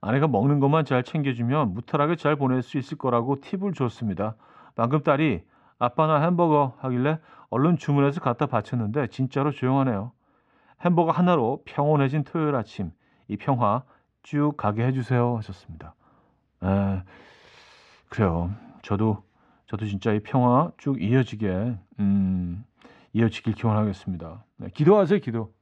아내가 먹는 것만 잘 챙겨주면 무탈하게 잘 보낼 수 있을 거라고 팁을 줬습니다. 방금 딸이 아빠나 햄버거 하길래 얼른 주문해서 갖다 바쳤는데 진짜로 조용하네요. 햄버거 하나로 평온해진 토요일 아침 이 평화 쭉 가게 해주세요 하셨습니다. 에, 그래요. 저도 저도 진짜 이 평화 쭉 이어지게 음, 이어지길 기원하겠습니다. 네, 기도하세요 기도.